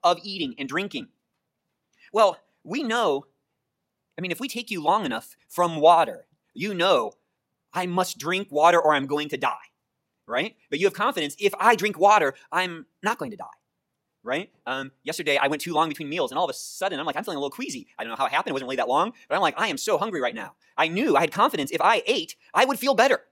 of eating and drinking? Well, we know. I mean, if we take you long enough from water, you know I must drink water or I'm going to die, right? But you have confidence if I drink water, I'm not going to die, right? Um, yesterday I went too long between meals and all of a sudden I'm like, I'm feeling a little queasy. I don't know how it happened, it wasn't really that long, but I'm like, I am so hungry right now. I knew I had confidence if I ate. I would feel better.